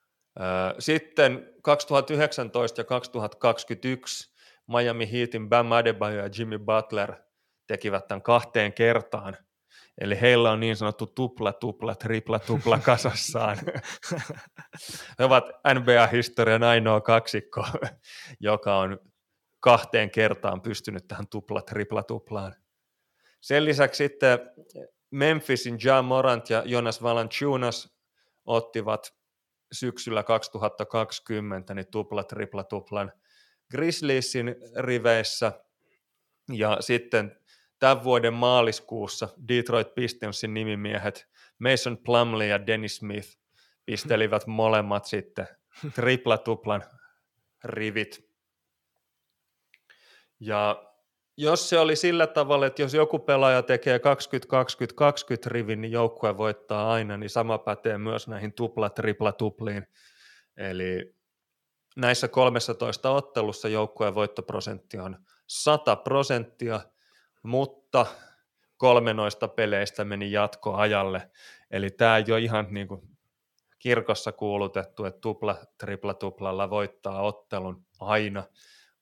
sitten 2019 ja 2021 Miami Heatin Bam Adebayo ja Jimmy Butler tekivät tämän kahteen kertaan. Eli heillä on niin sanottu tupla, tupla, tripla, tupla kasassaan. He ovat NBA-historian ainoa kaksikko, joka on kahteen kertaan pystynyt tähän tuplat tripla, tuplaan. Sen lisäksi sitten Memphisin Ja Morant ja Jonas Valanciunas ottivat syksyllä 2020 niin tupla, tripla, tuplan Grizzliesin riveissä. Ja sitten tämän vuoden maaliskuussa Detroit Pistonsin nimimiehet Mason Plumley ja Dennis Smith pistelivät molemmat sitten tripla, tuplan rivit. Ja jos se oli sillä tavalla, että jos joku pelaaja tekee 20-20-20 rivin, niin joukkue voittaa aina, niin sama pätee myös näihin tupla tripla tupliin Eli näissä 13 ottelussa joukkueen voittoprosentti on 100 prosenttia, mutta kolme noista peleistä meni jatkoajalle. Eli tämä ei ole ihan niin kuin kirkossa kuulutettu, että tupla tripla tuplalla voittaa ottelun aina